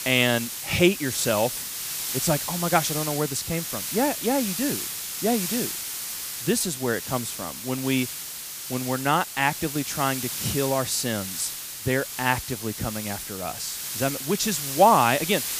and hate yourself, it's like, "Oh my gosh, I don't know where this came from." Yeah, yeah, you do. Yeah, you do. This is where it comes from. When we when we're not actively trying to kill our sins, they're actively coming after us. That Which is why again,